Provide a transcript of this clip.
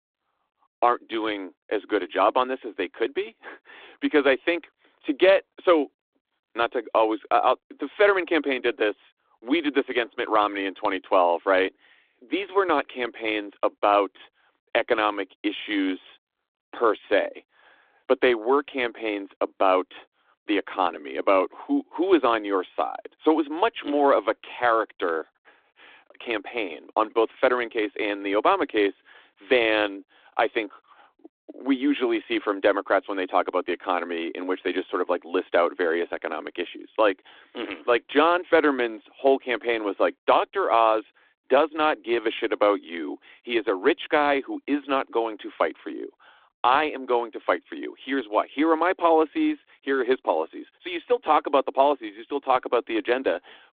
aren't doing as good a job on this as they could be, because I think to get so not to always I'll, the Fetterman campaign did this. We did this against Mitt Romney in 2012. Right. These were not campaigns about economic issues per se. But they were campaigns about the economy, about who, who is on your side. So it was much mm-hmm. more of a character campaign on both the Fetterman case and the Obama case than I think we usually see from Democrats when they talk about the economy, in which they just sort of like list out various economic issues. Like, mm-hmm. like John Fetterman's whole campaign was like Dr. Oz does not give a shit about you, he is a rich guy who is not going to fight for you. I am going to fight for you. Here's what. Here are my policies. Here are his policies. So you still talk about the policies. You still talk about the agenda,